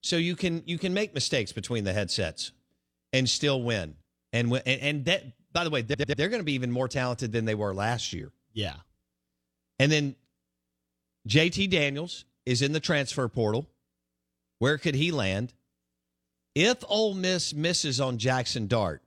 So you can you can make mistakes between the headsets and still win. And and and that by the way, they're going to be even more talented than they were last year. Yeah, and then. JT Daniels is in the transfer portal. Where could he land? If Ole Miss misses on Jackson Dart,